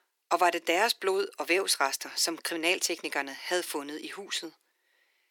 Og var det deres blod og vævsrester, som kriminalteknikerne havde fundet i huset?